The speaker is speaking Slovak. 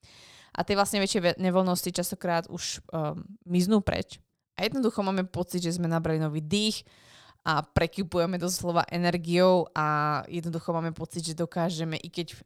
A tie vlastne väčšie nevoľnosti časokrát už um, miznú preč. A jednoducho máme pocit, že sme nabrali nový dých a prekypujeme doslova energiou a jednoducho máme pocit, že dokážeme, i keď